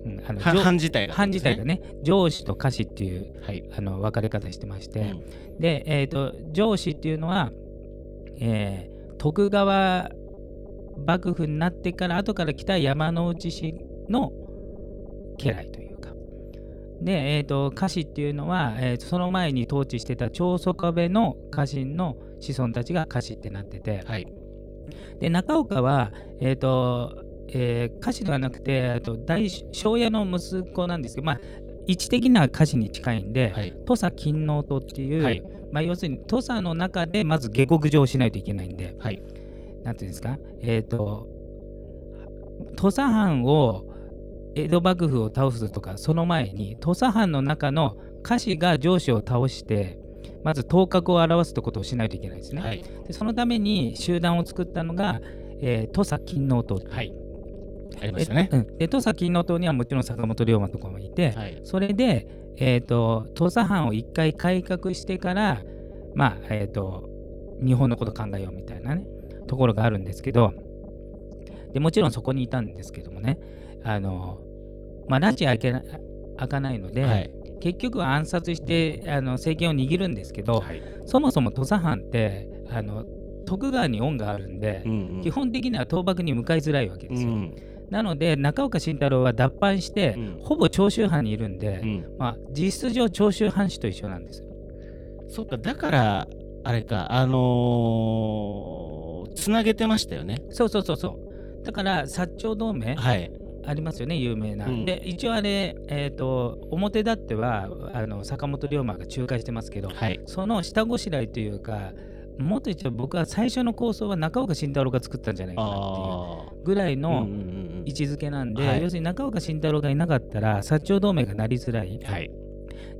半自体がね上司と下司っていう、はい、あの分かれ方してまして、うんでえー、と上司っていうのは、えー、徳川幕府になってから後から来た山之内氏の家来というかで、えー、と下司っていうのは、えー、その前に統治してた長相部の家臣の子孫たちが下司ってなってて、はい、で中岡はえっ、ー、とえー、歌詞ではなくて、庄屋の息子なんですけど、まあ、位置的な歌詞に近いんで、はい、土佐金納党っていう、はいまあ、要するに土佐の中でまず下状上をしないといけないんで、はい、なんていうんですか、えー、と土佐藩を、江戸幕府を倒すとか、その前に土佐藩の中の歌詞が上司を倒して、まず頭角を現すということをしないといけないですね、はいで。そのために集団を作ったのが、えー、土佐金納党っていう。はいましたねでうん、で土佐勤皇党にはもちろん坂本龍馬とかもいて、はい、それで、えー、と土佐藩を一回改革してから、まあえー、と日本のこと考えようみたいな、ね、ところがあるんですけどでもちろんそこにいたんですけどもねあの、まあ、拉致開,けな開かないので、はい、結局暗殺して、うん、あの政権を握るんですけど、はい、そもそも土佐藩ってあの徳川に恩があるんで、うんうん、基本的には倒幕に向かいづらいわけですよ。うんなので中岡慎太郎は脱藩して、うん、ほぼ長州藩にいるんで、うんまあ、実質上長州藩士と一緒なんですよ。だからあれか、あのー、繋げてましたよ、ね、そうそうそうそうだから薩長同盟、はい、ありますよね有名な、うん、で一応あれ、えー、と表立ってはあの坂本龍馬が仲介してますけど、はい、その下ごしらえというかもっっと言っちゃう僕は最初の構想は中岡慎太郎が作ったんじゃないかなっていうぐらいの位置づけなんで、うんうんうん、要するに中岡慎太郎がいなかったら社長同盟がなりづらい、はい